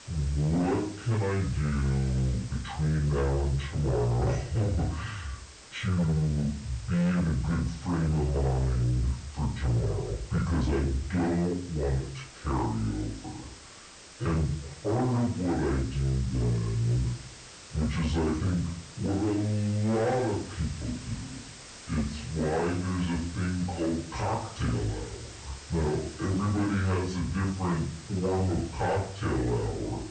what can I do between now and tomorrow to be in a good frame of mind for tomorrow because I don't want it to carry over. And part of what I do then, which is I think what a lot of people do, it's why there's a thing called cocktail hour. Now, everybody has a different form of cocktail hour,